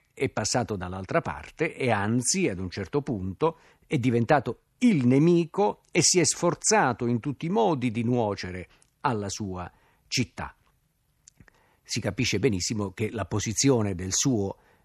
è passato dall'altra parte e anzi, ad un certo punto, è diventato il nemico e si è sforzato in tutti i modi di nuocere alla sua città. Si capisce benissimo che la posizione del suo